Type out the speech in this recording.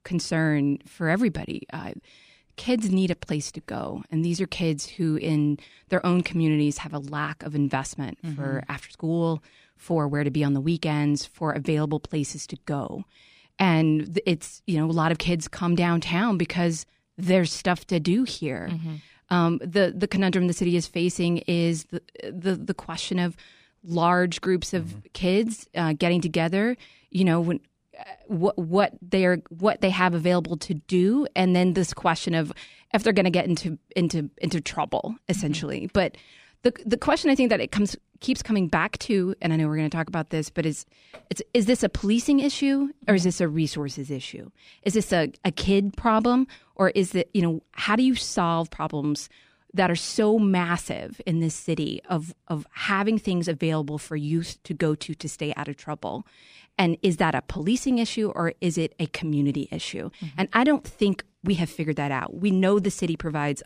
concern for everybody. Uh, kids need a place to go, and these are kids who in their own communities have a lack of investment mm-hmm. for after school, for where to be on the weekends, for available places to go. And it's you know a lot of kids come downtown because there's stuff to do here. Mm-hmm. Um, the The conundrum the city is facing is the the, the question of large groups of mm-hmm. kids uh, getting together. You know, when, uh, what what they are, what they have available to do, and then this question of if they're going to get into into into trouble essentially. Mm-hmm. But the the question I think that it comes. Keeps coming back to, and I know we're going to talk about this, but is it's, is this a policing issue or is this a resources issue? Is this a, a kid problem or is it, you know, how do you solve problems that are so massive in this city of, of having things available for youth to go to to stay out of trouble? And is that a policing issue or is it a community issue? Mm-hmm. And I don't think we have figured that out. We know the city provides